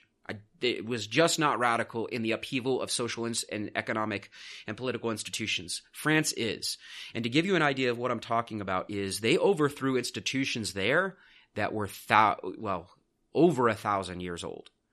I, it was just not radical in the upheaval of social ins- and economic and political institutions france is and to give you an idea of what i'm talking about is they overthrew institutions there that were thou- well over a thousand years old